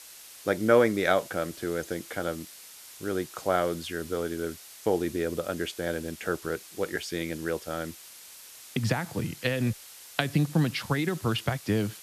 Like knowing the outcome too, I think kind of really clouds your ability to fully be able to understand and interpret what you're seeing in real time exactly, and I think from a trader perspective,